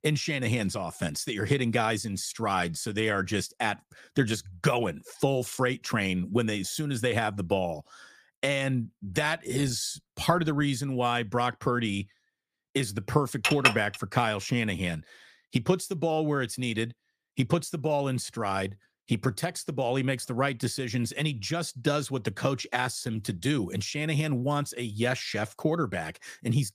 In Shanahan's offense, that you're hitting guys in stride. So they are just at, they're just going full freight train when they, as soon as they have the ball. And that is part of the reason why Brock Purdy is the perfect quarterback for Kyle Shanahan. He puts the ball where it's needed, he puts the ball in stride he protects the ball he makes the right decisions and he just does what the coach asks him to do and shanahan wants a yes chef quarterback and he's